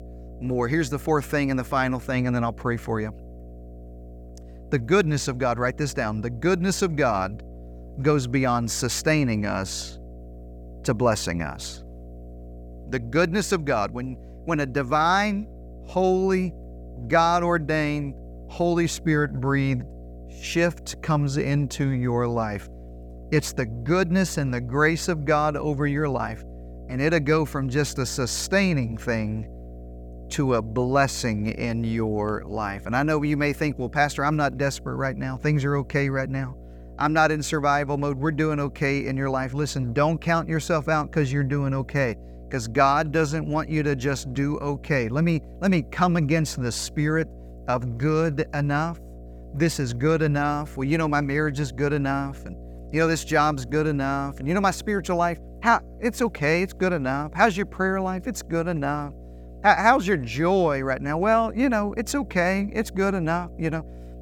more. Here's the fourth thing and the final thing, and then I'll pray for you. The goodness of God, write this down. The goodness of God goes beyond sustaining us to blessing us. The goodness of God, when, when a divine, holy, God ordained Holy Spirit breathed, shift comes into your life. It's the goodness and the grace of God over your life and it'll go from just a sustaining thing to a blessing in your life. And I know you may think, "Well, pastor, I'm not desperate right now. Things are okay right now. I'm not in survival mode. We're doing okay in your life." Listen, don't count yourself out cuz you're doing okay cuz God doesn't want you to just do okay. Let me let me come against the spirit of good enough this is good enough. Well, you know, my marriage is good enough. And, you know, this job's good enough. And, you know, my spiritual life, how, it's okay. It's good enough. How's your prayer life? It's good enough. How, how's your joy right now? Well, you know, it's okay. It's good enough. You know,